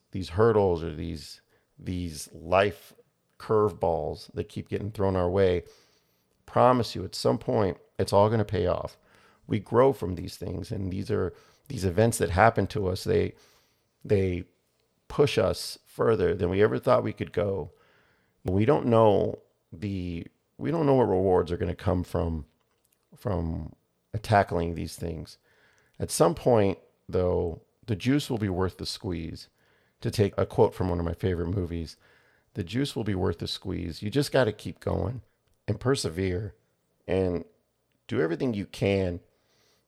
these hurdles or these these life curveballs that keep getting thrown our way promise you at some point it's all going to pay off we grow from these things and these are these events that happen to us they they push us further than we ever thought we could go we don't know the we don't know what rewards are going to come from from tackling these things at some point though the juice will be worth the squeeze to take a quote from one of my favorite movies the juice will be worth the squeeze you just got to keep going and persevere and do everything you can